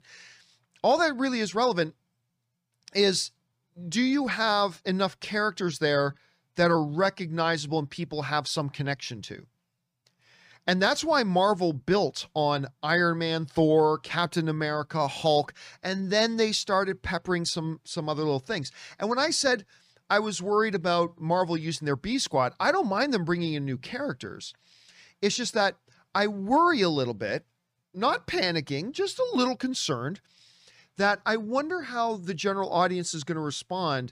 All that really is relevant is. Do you have enough characters there that are recognizable and people have some connection to? And that's why Marvel built on Iron Man, Thor, Captain America, Hulk, and then they started peppering some some other little things. And when I said I was worried about Marvel using their B-squad, I don't mind them bringing in new characters. It's just that I worry a little bit, not panicking, just a little concerned. That I wonder how the general audience is going to respond